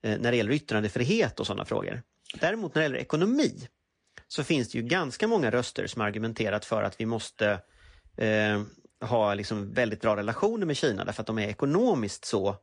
när det gäller yttrandefrihet och sådana frågor. Däremot när det gäller ekonomi så finns det ju ganska många röster som har argumenterat för att vi måste eh, ha liksom väldigt bra relationer med Kina därför att de är ekonomiskt så